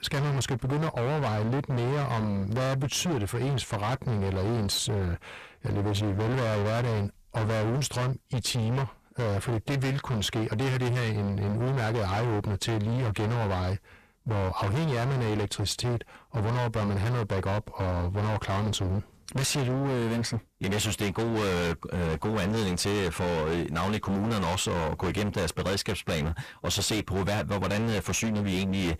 skal man måske begynde at overveje lidt mere om, hvad betyder det for ens forretning eller ens øh, jeg lige vil sige, velvære i hverdagen at være uden strøm i timer. Øh, for det vil kunne ske. Og det her det er en, en udmærket ejeåbner til lige at genoverveje, hvor afhængig er man af elektricitet, og hvornår bør man have noget backup, og hvornår klarer man sig uden. Hvad siger du, Vensel? Jamen, jeg synes, det er en god, uh, god anledning til, for uh, navnet i kommunerne også, at gå igennem deres beredskabsplaner, og så se på, hvad, hvordan uh, forsyner vi egentlig